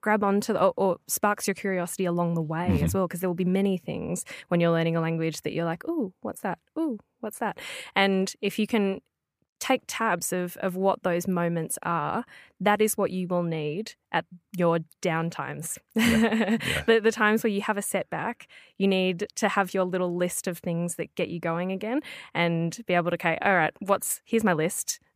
grab onto the, or, or sparks your curiosity along the way as well, because there will be many things when you're learning a language that you're like, ooh, what's that? Ooh, what's that?" And if you can. Take tabs of, of what those moments are. That is what you will need at your down times. Yeah, yeah. the, the times where you have a setback, you need to have your little list of things that get you going again and be able to say, okay, all right, what's, here's my list.